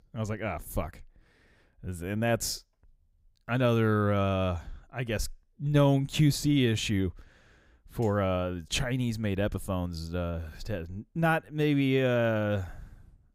I was like, ah, oh, fuck. And that's another, uh, I guess, known QC issue for uh, Chinese-made Epiphones. Uh, not maybe uh,